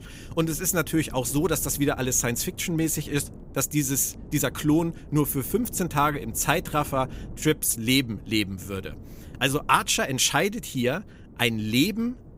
Und es ist natürlich auch so, dass das wieder alles Science Fiction-mäßig ist, dass dieses, dieser Klon nur für 15 Tage im Zeitraffer Trips Leben leben würde. Also Archer entscheidet hier, ein Leben